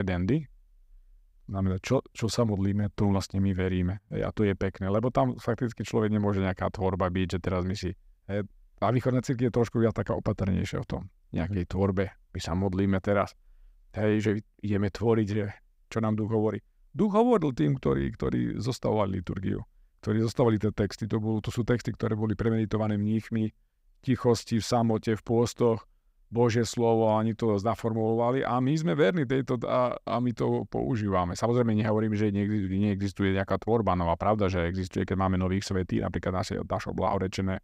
znamená, čo, čo sa modlíme, to vlastne my veríme. Ej, a to je pekné, lebo tam fakticky človek nemôže nejaká tvorba byť, že teraz my si... Hej, a východná círky je trošku viac taká opatrnejšia o tom. nejakej tvorbe. My sa modlíme teraz. Hej, že ideme tvoriť, že čo nám duch hovorí. Duch hovoril tým, ktorí zostavovali liturgiu. Ktorí zostavovali tie texty. To, bol, to sú texty, ktoré boli premeditované mníchmi. V tichosti, v samote, v pôstoch. Božie slovo ani to zaformulovali a my sme verní tejto a, my to používame. Samozrejme, nehovorím, že neexistuje, nejaká tvorba nová. Pravda, že existuje, keď máme nových svetí, napríklad naše, našo blahorečené,